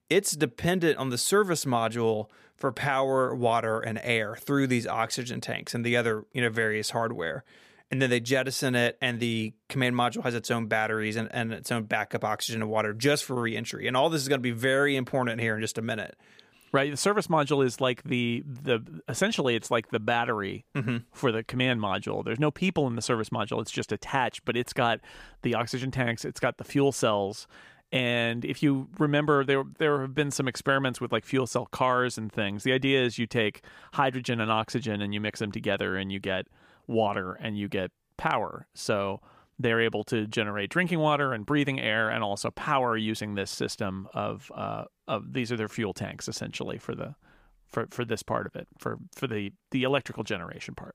it's dependent on the service module for power, water, and air through these oxygen tanks and the other, you know, various hardware. And then they jettison it and the command module has its own batteries and, and its own backup oxygen and water just for re-entry. And all this is gonna be very important here in just a minute. Right the service module is like the the essentially it's like the battery mm-hmm. for the command module. There's no people in the service module, it's just attached, but it's got the oxygen tanks, it's got the fuel cells and if you remember there there have been some experiments with like fuel cell cars and things. The idea is you take hydrogen and oxygen and you mix them together and you get water and you get power. So they're able to generate drinking water and breathing air and also power using this system of uh uh, these are their fuel tanks, essentially, for the for for this part of it, for for the the electrical generation